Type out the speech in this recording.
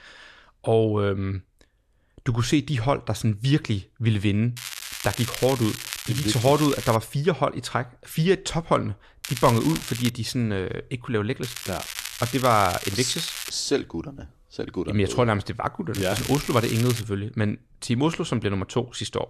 Og... Øh, du kunne se de hold, der sådan virkelig ville vinde, der gik hårdt ud. De det gik vidtus. så hårdt ud, at der var fire hold i træk. Fire af topholdene, de bongede ud, fordi de sådan øh, ikke kunne lave legles. Ja. Og det var en vikses. S- selv, gutterne. selv gutterne. Jamen, jeg tror nærmest, det var gutterne. gutterne. Ja. Sådan, Oslo var det inget selvfølgelig. Men Tim Oslo, som blev nummer to sidste